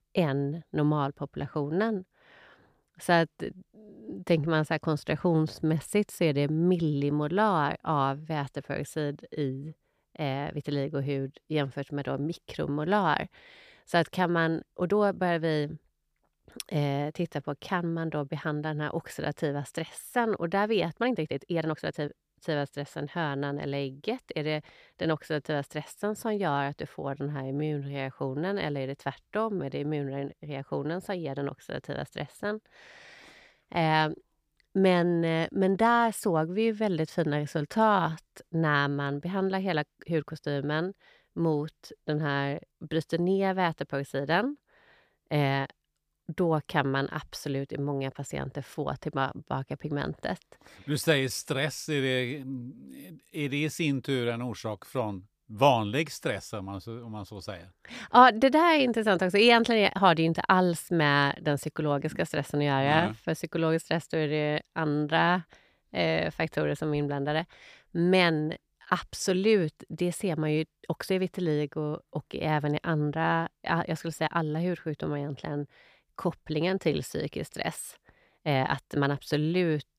än normalpopulationen. Så att, tänker man så här, koncentrationsmässigt så är det millimolar av väteperoxid i eh, viteligohud jämfört med då mikromolar. Så att kan man, och då börjar vi Eh, tittar på kan man då behandla den här oxidativa stressen och där vet man inte riktigt. Är den oxidativa stressen hönan eller ägget? Är det den oxidativa stressen som gör att du får den här immunreaktionen eller är det tvärtom? Är det immunreaktionen som ger den oxidativa stressen? Eh, men, eh, men där såg vi ju väldigt fina resultat när man behandlar hela hudkostymen mot den här bryter ner väteperoxiden. Eh, då kan man absolut, i många patienter, få tillbaka pigmentet. Du säger stress. Är det, är det i sin tur en orsak från vanlig stress? Om man, så, om man så säger? Ja, Det där är intressant. också. Egentligen har det inte alls med den psykologiska stressen att göra. Nej. För psykologisk stress, då är det andra eh, faktorer som är inblandade. Men absolut, det ser man ju också i vitiligo och, och även i andra... Jag skulle säga alla hudsjukdomar egentligen kopplingen till psykisk stress. Att man absolut,